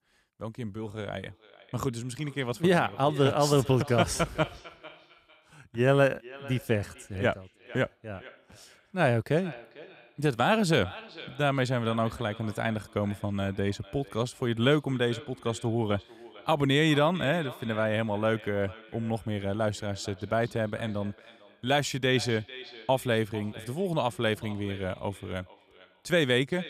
wel een keer in Bulgarije. Maar goed, dus misschien een keer wat van... Ja, een andere podcast. Jelle die vecht, heet ja. dat. Ja, ja. ja. Nou nee, oké. Okay. Dat waren ze. Daarmee zijn we dan ook gelijk aan het einde gekomen van uh, deze podcast. Vond je het leuk om deze podcast te horen? Abonneer je dan. Hè? Dat vinden wij helemaal leuk uh, om nog meer uh, luisteraars uh, erbij te hebben. En dan luister je deze aflevering of de volgende aflevering weer uh, over uh, twee weken.